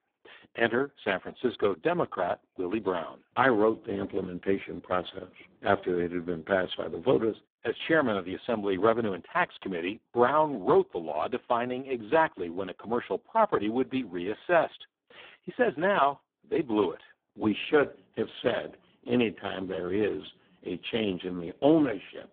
Enter San Francisco Democrat Willie Brown. I wrote the implementation process after it had been passed by the voters. As chairman of the Assembly Revenue and Tax Committee, Brown wrote the law defining exactly when a commercial property would be reassessed. He says now they blew it. We should have said any time there is a change in the